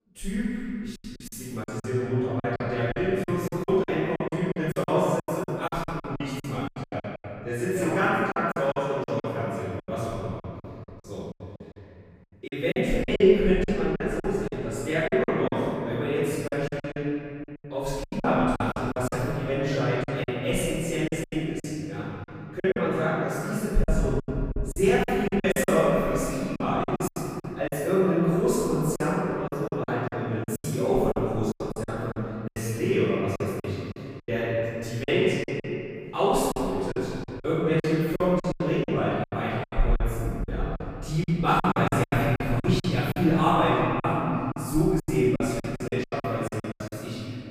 ich, ich stigmatisiere munter weiter, der bedingungslose Grundeinkommen-Typ, der zu Hause sitzt und absolut nichts macht, ja der sitzt ja. den ganzen Tag zu Hause und schaut Fernsehen oder was auch immer, so Eventuell könnte man ja so sehen, dass der immer noch, wenn man jetzt zum Beispiel aufs Klima betrachtet, was ja für die Menschheit ein essentielles Ding ist, ja, könnte man mhm. sagen, dass diese Person sehr viel besser fürs Klima ist als irgendein Großkonzern oder so, oder halt irgendein CEO von einem Großkonzern von Nestlé oder was weiß ich, der die Welt ausbeutet. Irgendwelche Firmen, die den Regenwald weiter abholzen, ja, die machen ja sehr viel, die verrichten ja viel Arbeit und machen so gesehen was für die Gesellschaft, weil sie, was weiß ich,